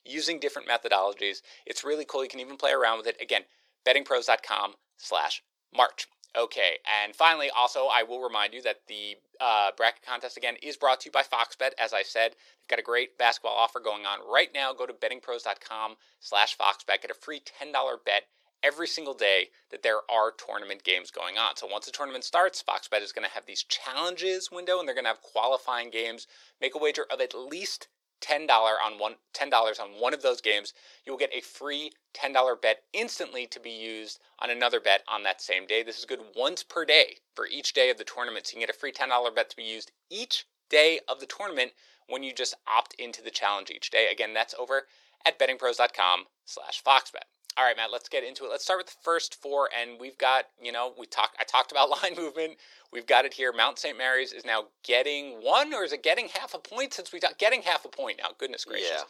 using different methodologies. It's really cool. You can even play around with it. Again, bettingpros.com/slash March. Okay. And finally, also, I will remind you that the uh, bracket contest again is brought to you by Foxbet. As I said, we've got a great basketball offer going on right now. Go to bettingpros.com/slash Foxbet. Get a free $10 bet every single day that there are tournament games going on so once the tournament starts foxbet is going to have these challenges window and they're going to have qualifying games make a wager of at least $10 on one, $10 on one of those games you'll get a free $10 bet instantly to be used on another bet on that same day this is good once per day for each day of the tournament so you can get a free $10 bet to be used each day of the tournament when you just opt into the challenge each day again that's over at bettingpros.com slash foxbet all right, Matt, let's get into it. Let's start with the first four. And we've got, you know, we talked, I talked about line movement. We've got it here. Mount St. Mary's is now getting one, or is it getting half a point since we got, ta- getting half a point now? Goodness gracious.